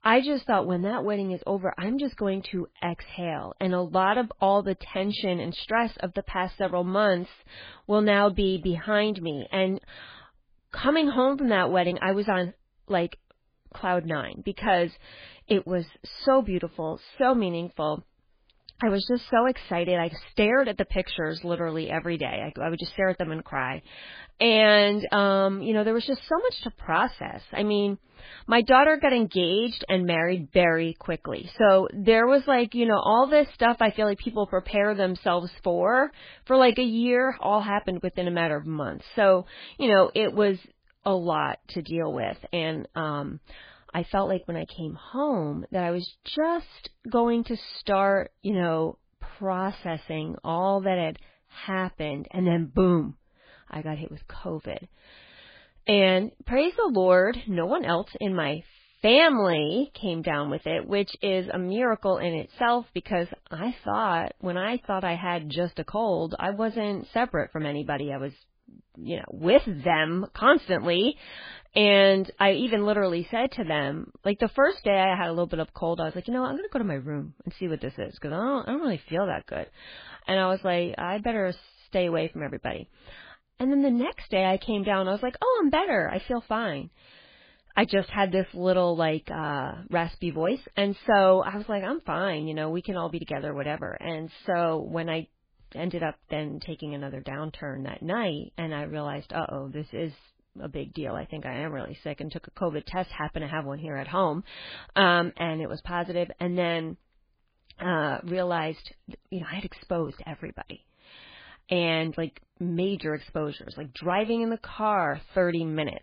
I just thought, when that wedding is over, I'm just going to exhale. And a lot of all the tension and stress of the past several months will now be behind me. And coming home from that wedding, I was on like, Cloud nine, because it was so beautiful, so meaningful. I was just so excited. I stared at the pictures literally every day. I I would just stare at them and cry. And, um, you know, there was just so much to process. I mean, my daughter got engaged and married very quickly. So there was like, you know, all this stuff I feel like people prepare themselves for for like a year all happened within a matter of months. So, you know, it was. A lot to deal with. And um, I felt like when I came home that I was just going to start, you know, processing all that had happened. And then, boom, I got hit with COVID. And praise the Lord, no one else in my family came down with it, which is a miracle in itself because I thought when I thought I had just a cold, I wasn't separate from anybody. I was. You know, with them constantly. And I even literally said to them, like, the first day I had a little bit of cold, I was like, you know, what? I'm going to go to my room and see what this is because I don't, I don't really feel that good. And I was like, I better stay away from everybody. And then the next day I came down, I was like, oh, I'm better. I feel fine. I just had this little, like, uh, raspy voice. And so I was like, I'm fine. You know, we can all be together, whatever. And so when I, Ended up then taking another downturn that night, and I realized, uh-oh, this is a big deal. I think I am really sick and took a COVID test, happened to have one here at home, um, and it was positive. And then uh, realized, you know, I had exposed everybody and like major exposures like driving in the car 30